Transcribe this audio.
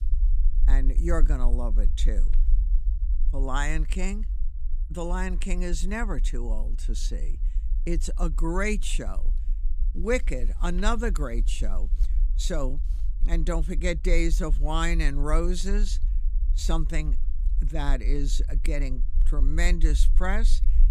and you're going to love it too. The Lion King, The Lion King is never too old to see. It's a great show. Wicked, another great show. So, and don't forget Days of Wine and Roses, something that is getting tremendous press